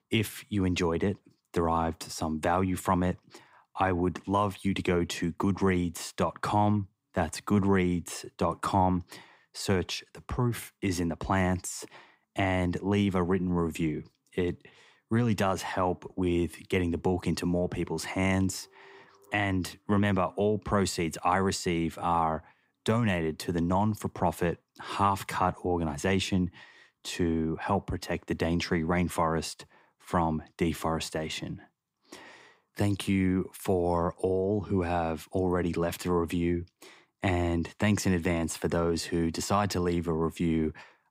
If you enjoyed it, derived some value from it, I would love you to go to Goodreads.com. That's Goodreads.com. Search The Proof is in the Plants and leave a written review. It really does help with getting the book into more people's hands and remember, all proceeds i receive are donated to the non-for-profit half cut organisation to help protect the daintree rainforest from deforestation. thank you for all who have already left a review and thanks in advance for those who decide to leave a review